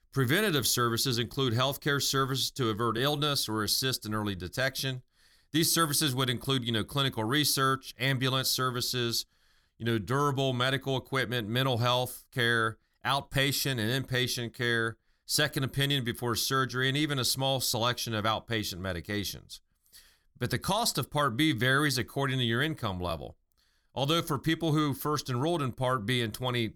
Preventative services include healthcare services to avert illness or assist in early detection. These services would include, you know, clinical research, ambulance services, you know, durable medical equipment, mental health care, outpatient and inpatient care, second opinion before surgery, and even a small selection of outpatient medications. But the cost of Part B varies according to your income level. Although, for people who first enrolled in Part B in